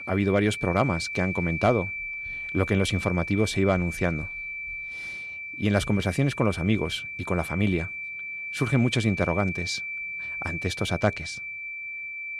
ha habido varios programas que han comentado lo que en los informativos se iba anunciando. Y en las conversaciones con los amigos y con la familia surgen muchos interrogantes ante estos ataques.